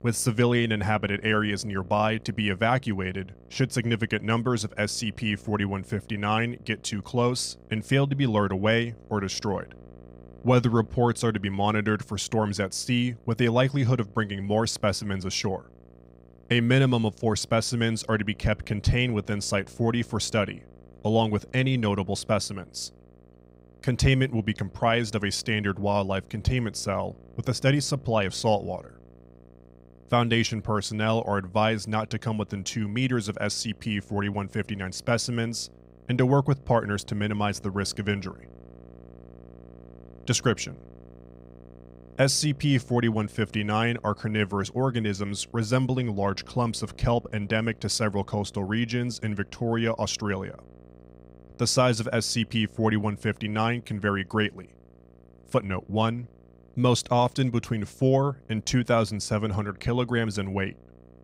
with civilian inhabited areas nearby to be evacuated should significant numbers of SCP 4159 get too close and fail to be lured away or destroyed. Weather reports are to be monitored for storms at sea with a likelihood of bringing more specimens ashore. A minimum of four specimens are to be kept contained within Site 40 for study along with any notable specimens. Containment will be comprised of a standard wildlife containment cell with a steady supply of saltwater. Foundation personnel are advised not to come within 2 meters of SCP-4159 specimens and to work with partners to minimize the risk of injury. Description. SCP-4159 are carnivorous organisms resembling large clumps of kelp endemic to several coastal regions in Victoria, Australia. The size of SCP 4159 can vary greatly. Footnote 1 Most often between 4 and 2,700 kilograms in weight,